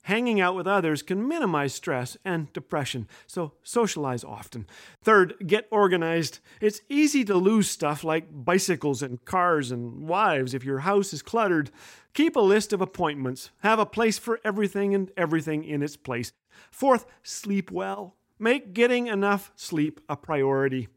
Hanging out with others can minimize stress and depression, so socialize often. Third, get organized. It's easy to lose stuff like bicycles and cars and wives if your house is cluttered. Keep a list of appointments, have a place for everything and everything in its place. Fourth, sleep well. Make getting enough sleep a priority.